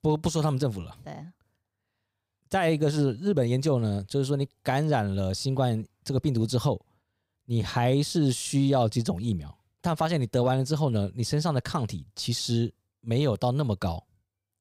不不说他们政府了。对。再一个是日本研究呢，就是说你感染了新冠这个病毒之后。你还是需要这种疫苗，但发现你得完了之后呢，你身上的抗体其实没有到那么高